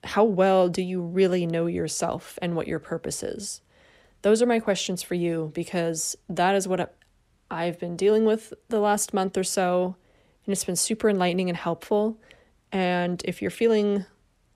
how well do you really know yourself and what your purpose is? Those are my questions for you because that is what I've been dealing with the last month or so. And it's been super enlightening and helpful. And if you're feeling